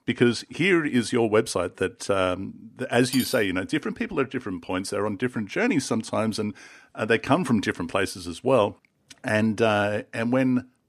because here is your website that, um, the, as you say, you know, different people have different points. They're on different journeys sometimes, and uh, they come from different places as well. And, uh, and when